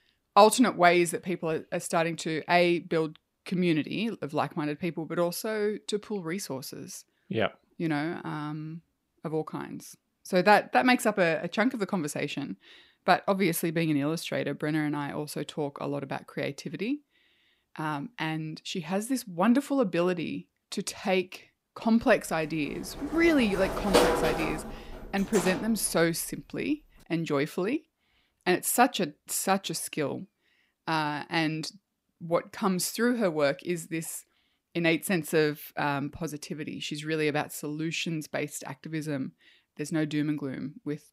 alternate ways that people are, are starting to a build community of like minded people, but also to pull resources. Yeah, you know, um, of all kinds. So that that makes up a, a chunk of the conversation. But obviously, being an illustrator, Brenna and I also talk a lot about creativity. Um, and she has this wonderful ability to take complex ideas, really like complex ideas, and present them so simply and joyfully. And it's such a such a skill. Uh, and what comes through her work is this innate sense of um, positivity. She's really about solutions based activism. There's no doom and gloom with